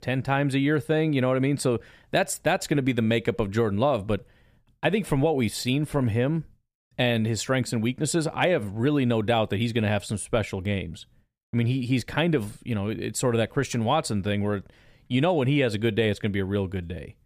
10 times a year thing you know what i mean so that's that's going to be the makeup of jordan love but i think from what we've seen from him and his strengths and weaknesses i have really no doubt that he's going to have some special games i mean he he's kind of you know it's sort of that christian watson thing where you know when he has a good day it's going to be a real good day